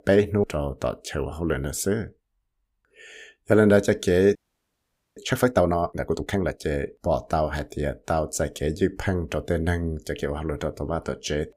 calendar cha ke chafa ta na ga ko tu khang la che pa ta ha ti ta cha ke ji phang to te nang cha ke wa lo ta to ba to che